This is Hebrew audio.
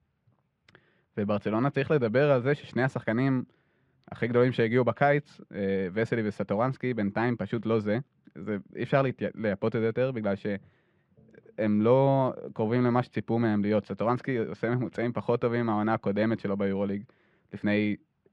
וברצלונה צריך לדבר על זה ששני השחקנים הכי גדולים שהגיעו בקיץ, וסלי וסטורנסקי, בינתיים פשוט לא זה. זה אי אפשר לייפות את זה יותר בגלל שהם לא קרובים למה שציפו מהם להיות. סטורנסקי עושה ממוצעים פחות טובים מהעונה הקודמת שלו ביורוליג לפני